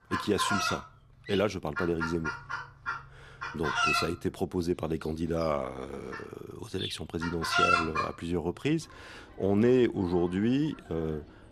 et qui assument ça. Et là, je ne parle pas d'Éric Zemmour. Donc ça a été proposé par des candidats euh, aux élections présidentielles à plusieurs reprises. On est aujourd'hui euh,